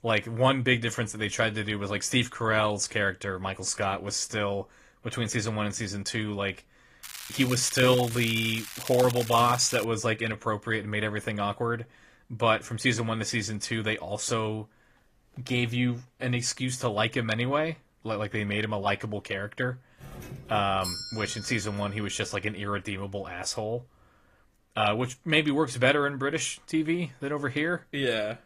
like one big difference that they tried to do was like Steve Carell's character Michael Scott was still between season 1 and season 2 like he was still the horrible boss that was like inappropriate and made everything awkward but from season 1 to season 2 they also gave you an excuse to like him anyway like like they made him a likable character um which in season 1 he was just like an irredeemable asshole uh which maybe works better in British TV than over here yeah